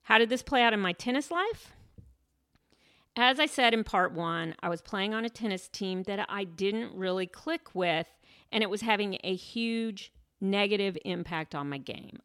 How did this play out in my tennis life? As I said in part one, I was playing on a tennis team that I didn't really click with, and it was having a huge negative impact on my game.